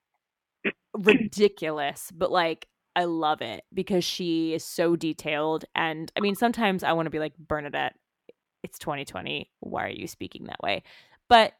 ridiculous but like i love it because she is so detailed and i mean sometimes i want to be like bernadette it's 2020 why are you speaking that way but